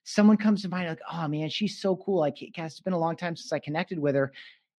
Someone comes to mind, like, oh man, she's so cool. I can't, it's been a long time since I connected with her.